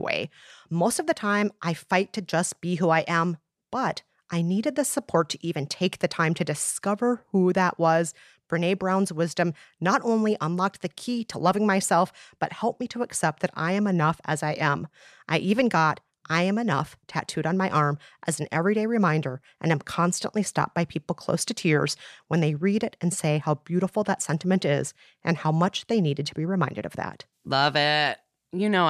way. Most of the time, I fight to just be who I am, but I needed the support to even take the time to discover who that was. Brene Brown's wisdom not only unlocked the key to loving myself, but helped me to accept that I am enough as I am. I even got "I am enough" tattooed on my arm as an everyday reminder, and am constantly stopped by people close to tears when they read it and say how beautiful that sentiment is and how much they needed to be reminded of that. Love it you know